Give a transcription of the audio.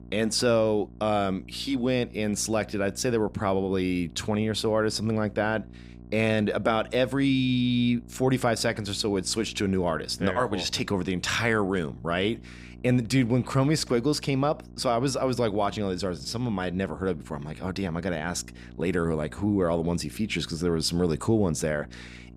And so um he went and selected, I'd say there were probably twenty or so artists, something like that. And about every 45 seconds or so would switch to a new artist. And Very the art cool. would just take over the entire room, right? And the, dude, when Chromie Squiggles came up, so I was I was like watching all these artists and some of them I'd never heard of before. I'm like, oh damn, I gotta ask later who like who are all the ones he features because there was some really cool ones there.